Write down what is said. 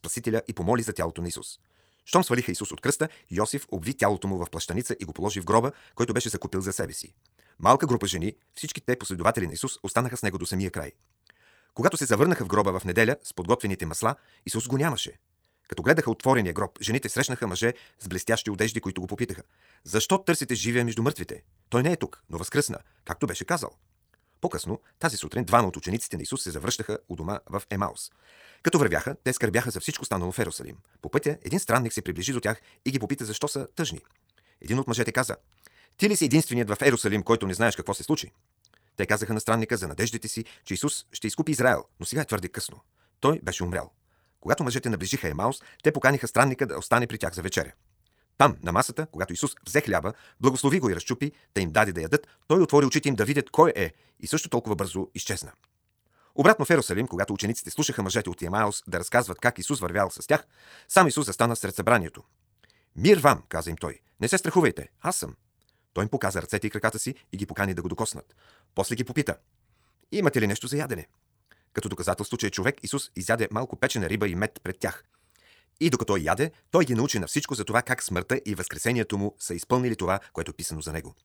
и помоли за тялото на Исус. Щом свалиха Исус от кръста, Йосиф обви тялото му в плащаница и го положи в гроба, който беше закупил за себе си. Малка група жени, Всичките последователи на Исус останаха с него до самия край. Когато се завърнаха в гроба в неделя с подготвените масла, Исус го нямаше. Като гледаха отворения гроб, жените срещнаха мъже с блестящи одежди, които го попитаха. «Защо търсите живия между мъртвите? Той не е тук, но възкръсна, както беше казал». По-късно, тази сутрин, двама от учениците на Исус се завръщаха у дома в Емаус. Като вървяха, те скърбяха за всичко станало в Ерусалим. По пътя един странник се приближи до тях и ги попита защо са тъжни. Един от мъжете каза, «Ти ли си единственият в Ерусалим, който не знаеш какво се случи?» Те казаха на странника за надеждите си, че Исус ще изкупи Израел, но сега е твърде късно. Той беше умрял. Когато мъжете наближиха Емаус, те поканиха странника да остане при тях за вечеря. Там, на масата, когато Исус взе хляба, благослови го и разчупи, да им даде да ядат, той отвори очите им да видят кой е и също толкова бързо изчезна. Обратно в Ерусалим, когато учениците слушаха мъжете от Ямаос да разказват как Исус вървял с тях, сам Исус застана сред събранието. «Мир вам!» каза им той. «Не се страхувайте! Аз съм!» Той им показа ръцете и краката си и ги покани да го докоснат. После ги попита: Имате ли нещо за ядене? Като доказателство, че е човек, Исус изяде малко печена риба и мед пред тях. И докато той яде, той ги научи на всичко за това, как смъртта и възкресението му са изпълнили това, което е писано за него.